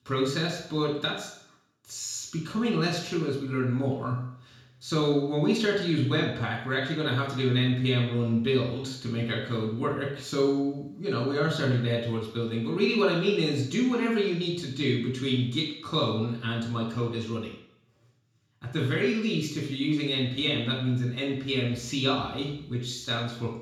process, but that's it's becoming less true as we learn more so when we start to use webpack we're actually going to have to do an npm run build to make our code work so you know we are starting to head towards building but really what i mean is do whatever you need to do between git clone and my code is running at the very least if you're using npm that means an npm ci which stands for